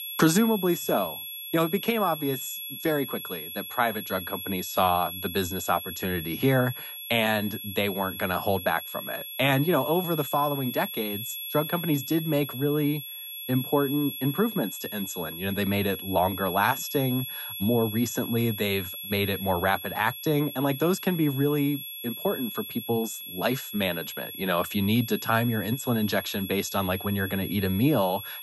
presumably so you know it became obvious very quickly that private drug companies saw the business opportunity here and they weren't going to hold back from it and you know over the following decades drug companies did make really important improvements to insulin you know they made it longer lasting more recently they've made it more rapid acting and like those can be really Important for people's life management. You know, if you need to time your insulin injection based on like when you're going to eat a meal,